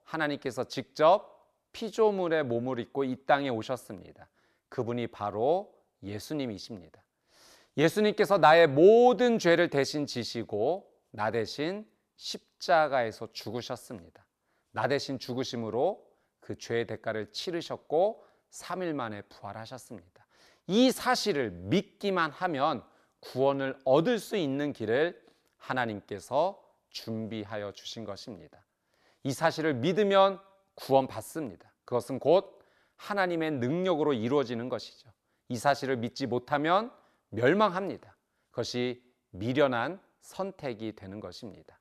하나님께서 직접 피조물의 몸을 입고 이 땅에 오셨습니다. 그분이 바로 예수님이십니다. 예수님께서 나의 모든 죄를 대신 지시고 나 대신 십자가에서 죽으셨습니다. 나 대신 죽으심으로 그 죄의 대가를 치르셨고, 3일만에 부활하셨습니다. 이 사실을 믿기만 하면 구원을 얻을 수 있는 길을 하나님께서 준비하여 주신 것입니다. 이 사실을 믿으면 구원받습니다. 그것은 곧 하나님의 능력으로 이루어지는 것이죠. 이 사실을 믿지 못하면 멸망합니다. 그것이 미련한 선택이 되는 것입니다.